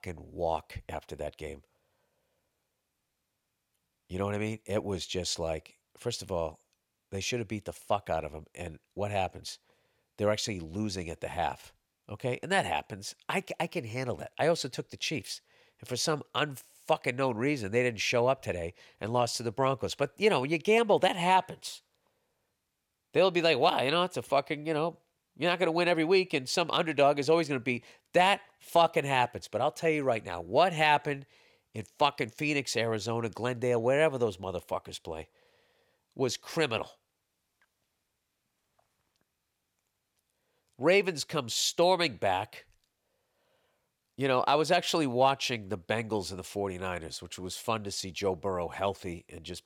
walk after that game. You know what I mean? It was just like, first of all, they should have beat the fuck out of them. And what happens? They're actually losing at the half. Okay? And that happens. I, I can handle that. I also took the Chiefs. And for some unfair. Fucking known reason they didn't show up today and lost to the Broncos, but you know when you gamble that happens. They'll be like, "Why? You know, it's a fucking you know you're not going to win every week, and some underdog is always going to be that fucking happens." But I'll tell you right now, what happened in fucking Phoenix, Arizona, Glendale, wherever those motherfuckers play, was criminal. Ravens come storming back you know i was actually watching the bengals and the 49ers which was fun to see joe burrow healthy and just